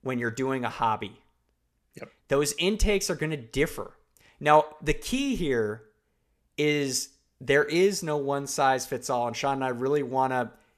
when you're doing a hobby. Yep. Those intakes are gonna differ. Now, the key here is. There is no one size fits all. And Sean and I really wanna